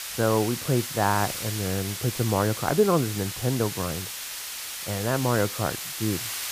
So we played that and then played some Mario Kart. I've been on this Nintendo grind and that Mario Kart, dude.